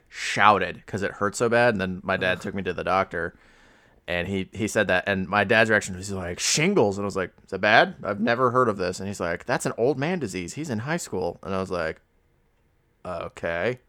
shouted because it hurt so bad. And then my dad Ugh. took me to the doctor, and he he said that. And my dad's reaction was like shingles. And I was like, "Is that bad? I've never heard of this." And he's like, "That's an old man disease. He's in high school." And I was like, "Okay,